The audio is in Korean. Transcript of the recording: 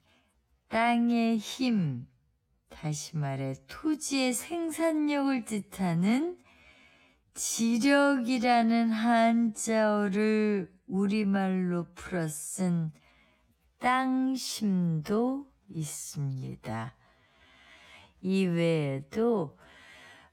땅의 힘, 다시 말해 토지의 생산력을 뜻하는 지력이라는 한자어를 우리말로 풀어 쓴 땅심도 있습니다. 이 외에도